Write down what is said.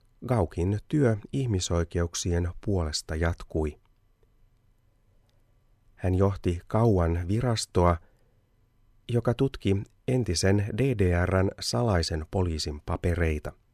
Gaukin työ ihmisoikeuksien puolesta jatkui. Hän johti kauan virastoa, joka tutki entisen DDRn salaisen poliisin papereita.